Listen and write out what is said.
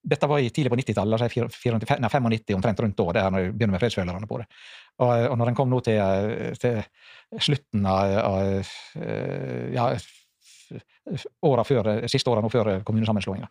dette var tidlig på 90-tallet. Altså nei, 95, omtrent rundt da. Det er når vi begynner med fredsfølerne på det. Og, og når en kom nå til, til slutten av, av Ja, åra før, siste åra nå før kommunesammenslåinga